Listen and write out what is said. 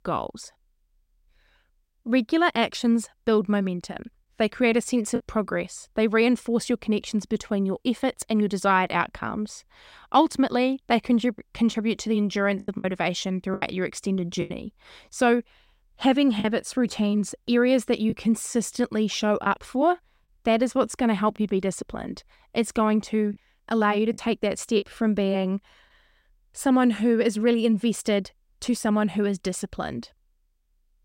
goals. Regular actions build momentum. They create a sense of progress. They reinforce your connections between your efforts and your desired outcomes. Ultimately, they con- contribute to the endurance of motivation throughout your extended journey. So, having habits, routines, areas that you consistently show up for, that is what's going to help you be disciplined. It's going to allow you to take that step from being someone who is really invested to someone who is disciplined